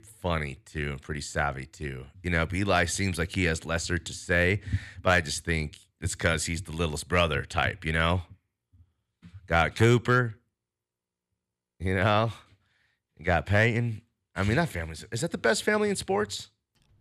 funny, too, and pretty savvy, too. You know, Eli seems like he has lesser to say, but I just think it's because he's the littlest brother type, you know? Got Cooper, you know, got Peyton. I mean, that family is that the best family in sports?